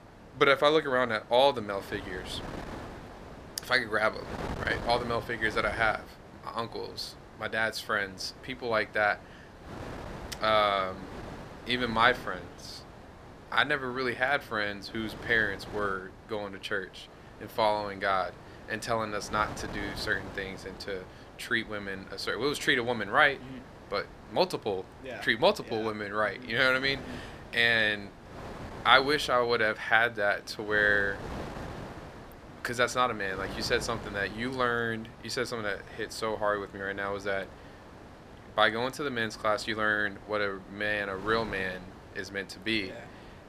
but if I look around at all the male figures, if I could grab them right, all the male figures that I have, my uncles, my dad's friends, people like that, um, even my friends, I never really had friends whose parents were going to church and following God and telling us not to do certain things and to treat women a certain way. Well, it was treat a woman right, mm-hmm. but multiple, yeah. treat multiple yeah. women right. Mm-hmm. You know what I mean? Mm-hmm. And yeah. I wish I would have had that to where, because that's not a man. Like you said something that you learned. You said something that hit so hard with me right now is that by going to the men's class, you learn what a man, a real man is meant to be. Yeah.